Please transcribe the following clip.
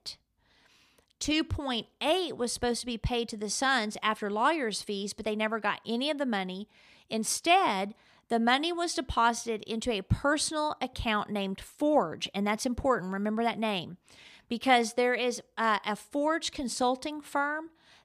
2.8 was supposed to be paid to the sons after lawyers' fees, but they never got any of the money. Instead. The money was deposited into a personal account named Forge. And that's important. Remember that name. Because there is a, a Forge consulting firm